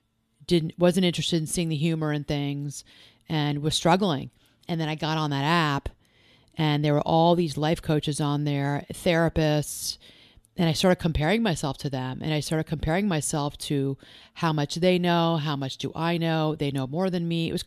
Didn't wasn't interested in seeing the humor in things, and was struggling. And then I got on that app, and there were all these life coaches on there, therapists. And I started comparing myself to them, and I started comparing myself to how much they know, how much do I know? They know more than me. It was